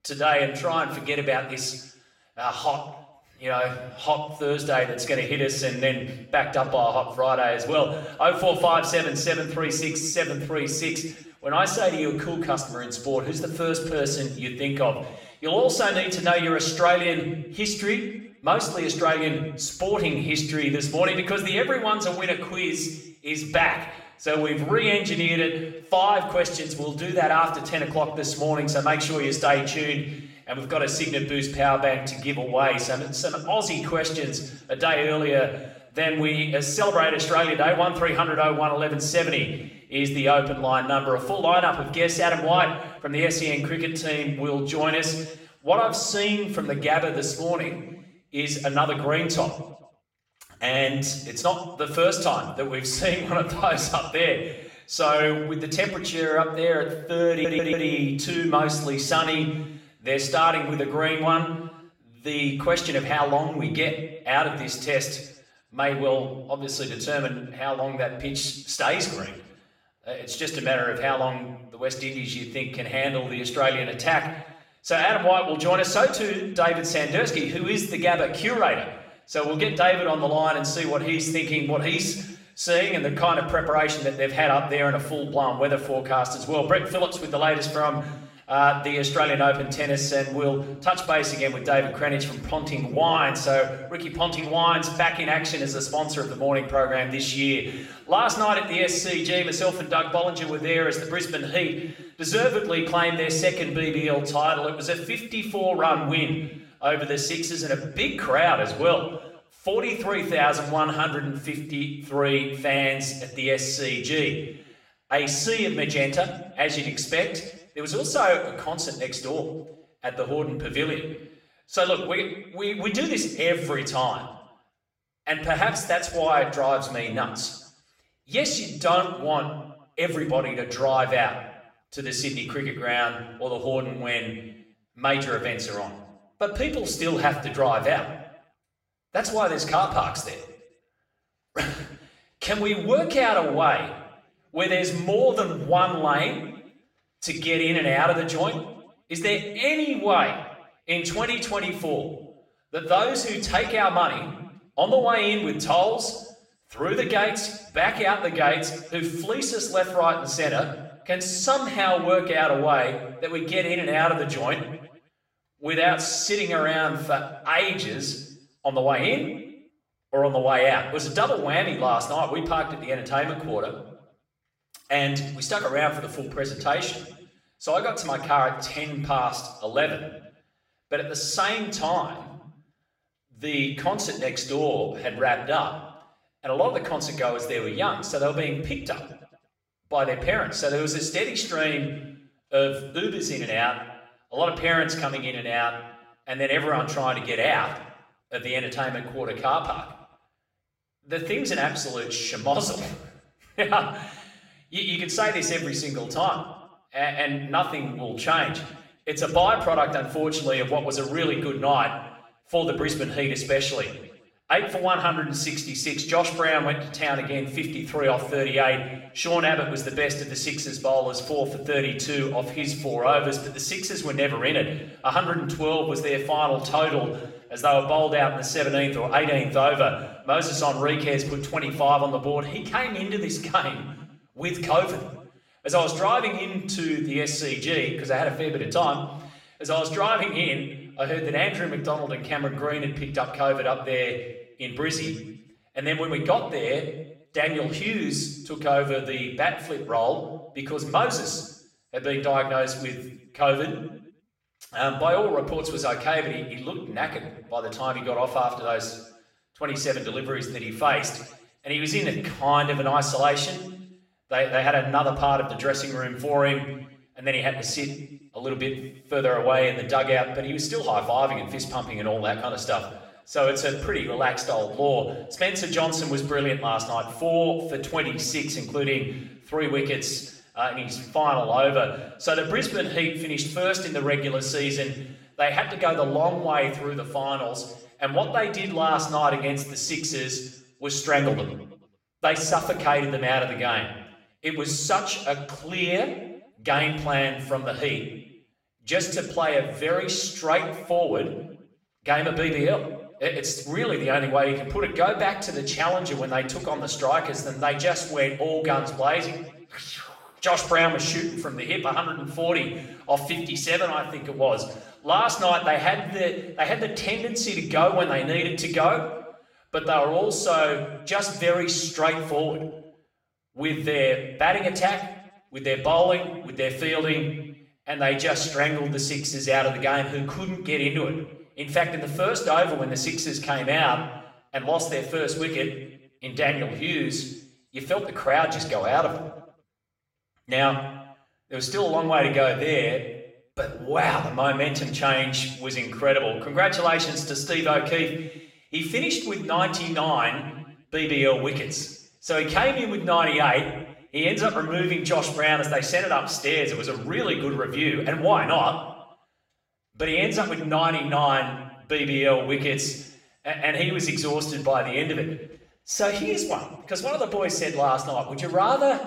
today and try and forget about this uh, hot, you know, hot Thursday that's going to hit us and then backed up by a hot Friday as well. 0457 736 736. When I say to you a cool customer in sport, who's the first person you think of? You'll also need to know your Australian history, mostly Australian sporting history, this morning because the everyone's a winner quiz is back. So we've re engineered it. Five questions. We'll do that after ten o'clock this morning. So make sure you stay tuned. And we've got a Signet Boost power bank to give away. Some some Aussie questions a day earlier than we celebrate Australia Day. One 1170 is the open line number. A full lineup of guests. Adam White from the Sen Cricket Team will join us. What I've seen from the Gabba this morning is another green top, and it's not the first time that we've seen one of those up there. So, with the temperature up there at 32, mostly sunny, they're starting with a green one. The question of how long we get out of this test may well obviously determine how long that pitch stays green. It's just a matter of how long the West Indies you think can handle the Australian attack. So, Adam White will join us. So, too, David Sanderski, who is the GABA curator. So, we'll get David on the line and see what he's thinking, what he's. Seeing and the kind of preparation that they've had up there, and a full-blown weather forecast as well. Brett Phillips with the latest from uh, the Australian Open tennis, and we'll touch base again with David Crennage from Ponting Wine. So Ricky Ponting Wine's back in action as a sponsor of the morning program this year. Last night at the SCG, myself and Doug Bollinger were there as the Brisbane Heat deservedly claimed their second BBL title. It was a 54-run win over the Sixers, and a big crowd as well. 43,153 fans at the SCG, a sea of magenta, as you'd expect. There was also a concert next door at the Horden Pavilion. So look, we, we we do this every time. And perhaps that's why it drives me nuts. Yes, you don't want everybody to drive out to the Sydney cricket ground or the Horden when major events are on. But people still have to drive out. That's why there's car parks there. can we work out a way where there's more than one lane to get in and out of the joint? Is there any way in 2024 that those who take our money on the way in with tolls, through the gates, back out the gates, who fleece us left, right, and centre, can somehow work out a way that we get in and out of the joint without sitting around for ages? on the way in or on the way out it was a double whammy last night we parked at the entertainment quarter and we stuck around for the full presentation so i got to my car at 10 past 11 but at the same time the concert next door had wrapped up and a lot of the concert goers there were young so they were being picked up by their parents so there was a steady stream of ubers in and out a lot of parents coming in and out and then everyone trying to get out of the Entertainment Quarter car park. The thing's an absolute Now, you, you can say this every single time, and, and nothing will change. It's a byproduct, unfortunately, of what was a really good night for the Brisbane Heat, especially. Eight for 166. Josh Brown went to town again, 53 off 38. Sean Abbott was the best of the Sixers bowlers, four for 32 off his four overs, but the Sixers were never in it. 112 was their final total. As they were bowled out in the 17th or 18th over, Moses Enriquez put 25 on the board. He came into this game with COVID. As I was driving into the SCG, because I had a fair bit of time, as I was driving in, I heard that Andrew McDonald and Cameron Green had picked up COVID up there in Brizzy. And then when we got there, Daniel Hughes took over the bat flip role because Moses had been diagnosed with COVID. Um, by all reports was okay but he, he looked knackered by the time he got off after those 27 deliveries that he faced and he was in a kind of an isolation they, they had another part of the dressing room for him and then he had to sit a little bit further away in the dugout but he was still high-fiving and fist-pumping and all that kind of stuff so it's a pretty relaxed old law spencer johnson was brilliant last night four for 26 including three wickets uh, in his final over. So the Brisbane Heat finished first in the regular season. They had to go the long way through the finals. And what they did last night against the Sixers was strangle them, they suffocated them out of the game. It was such a clear game plan from the Heat just to play a very straightforward game of BBL. It's really the only way you can put it. Go back to the Challenger when they took on the strikers, and they just went all guns blazing. Josh Brown was shooting from the hip, 140 off 57, I think it was. Last night they had the, they had the tendency to go when they needed to go, but they were also just very straightforward with their batting attack, with their bowling, with their fielding, and they just strangled the Sixers out of the game who couldn't get into it. In fact, in the first over when the Sixers came out and lost their first wicket in Daniel Hughes, you felt the crowd just go out of it. Now, there was still a long way to go there, but wow, the momentum change was incredible. Congratulations to Steve O'Keefe. He finished with 99 BBL wickets. So he came in with 98. He ends up removing Josh Brown as they sent it upstairs. It was a really good review, and why not? But he ends up with 99 BBL wickets, and he was exhausted by the end of it. So here's one because one of the boys said last night, would you rather.